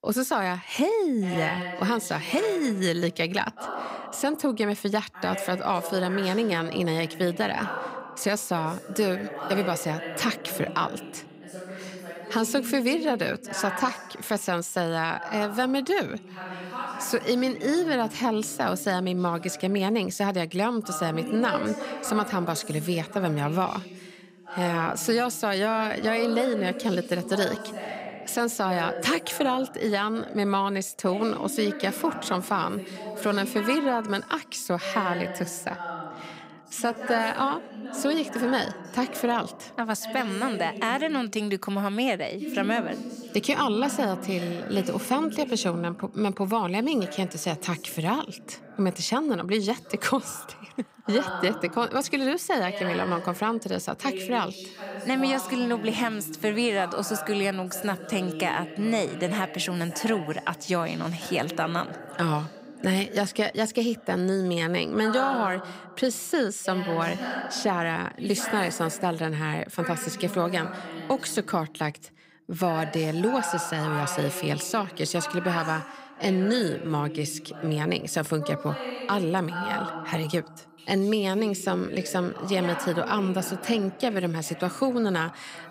och så sa jag hej och han sa hej lika glatt. Sen tog jag mig för hjärtat för att avfyra meningen innan jag gick vidare. Så jag sa du, jag vill bara säga tack för allt. Han såg förvirrad ut, och sa tack för att sen säga vem är du? Så i min iver att hälsa och säga min magiska mening så hade jag glömt att säga mitt namn. Som att han bara skulle veta vem jag var. Eh, så jag sa, jag, jag är Elaine jag kan lite retorik. Sen sa jag, tack för allt igen med manisk ton. Och så gick jag fort som fan. Från en förvirrad men ack så härlig Tusse. Så att, eh, ja, så gick det för mig. Tack för allt. Ja, vad spännande. Är det någonting du kommer ha med dig framöver? Det kan ju alla säga till lite offentliga personer men på, men på vanliga kan jag inte säga tack för allt om jag inte känner någon. Det blir jättekonstigt. Jätte, jättekonstigt. Vad skulle du säga Camilla om någon kom fram till dig och sa tack för allt? Nej, men Jag skulle nog bli hemskt förvirrad och så skulle jag nog snabbt tänka att nej, den här personen tror att jag är någon helt annan. Ja, nej, jag ska, jag ska hitta en ny mening. Men jag har precis som vår kära lyssnare som ställde den här fantastiska frågan också kartlagt var det låser sig och jag säger fel saker. Så jag skulle behöva en ny magisk mening som funkar på alla mingel. Herregud. En mening som liksom ger mig tid att andas och tänka över de här situationerna